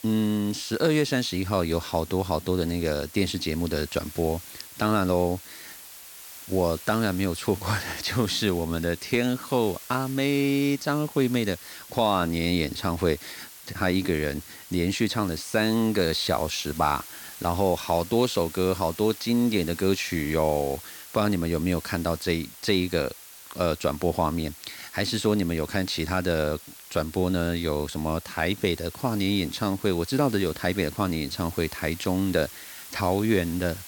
嗯，十二月三十一号有好多好多的那个电视节目的转播，当然喽，我当然没有错过的就是我们的天后阿妹张惠妹的跨年演唱会，她一个人连续唱了三个小时吧，然后好多首歌，好多经典的歌曲哟、哦。不知道你们有没有看到这这一个？呃，转播画面，还是说你们有看其他的转播呢？有什么台北的跨年演唱会？我知道的有台北的跨年演唱会、台中的、桃园的